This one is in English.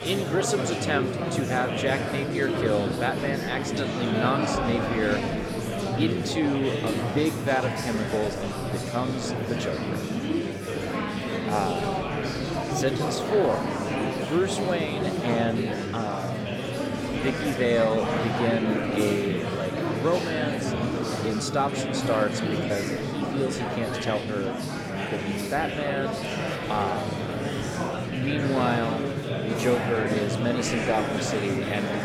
in Grissom's attempt to have Jack Napier killed Batman accidentally knocks Napier into a big vat of chemicals and he becomes the Joker. Uh sentence 4 Bruce Wayne and um, Vicky Vale begin a like romance in stops and starts because he feels he can't tell her that he's Batman. Um, meanwhile, the Joker is menacing Gotham City and